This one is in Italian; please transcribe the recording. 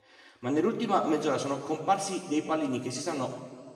ma nell'ultima mezz'ora sono comparsi dei pallini che si stanno